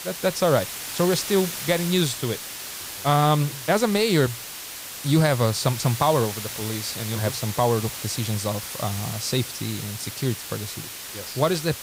that, that's all right. So we're still getting used to it. Okay. Um, as a mayor, you have uh, some, some power over the police and you have some power of decisions of uh, safety and security for the city. Yes. What is the